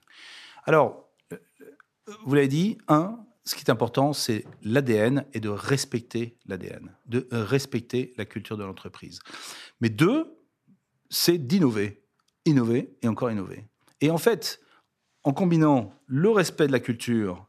Alors, vous l'avez dit, un, ce qui est important, c'est l'ADN et de respecter l'ADN, de respecter la culture de l'entreprise. Mais deux c'est d'innover, innover et encore innover. Et en fait, en combinant le respect de la culture